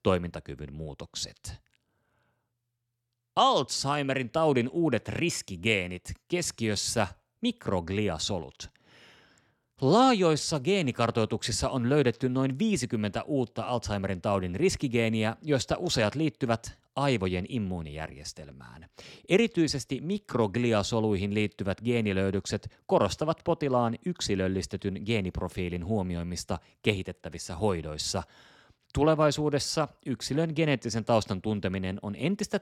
toimintakyvyn muutokset. Alzheimerin taudin uudet riskigeenit, keskiössä mikrogliasolut. Laajoissa geenikartoituksissa on löydetty noin 50 uutta Alzheimerin taudin riskigeeniä, joista useat liittyvät aivojen immuunijärjestelmään. Erityisesti mikrogliasoluihin liittyvät geenilöydykset korostavat potilaan yksilöllistetyn geeniprofiilin huomioimista kehitettävissä hoidoissa, Tulevaisuudessa yksilön geneettisen taustan tunteminen on entistä